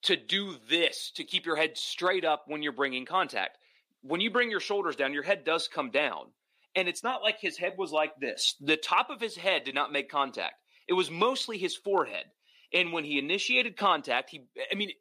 to do this, to keep your head straight up when you're bringing contact. When you bring your shoulders down, your head does come down. And it's not like his head was like this. The top of his head did not make contact. It was mostly his forehead. And when he initiated contact, he I mean,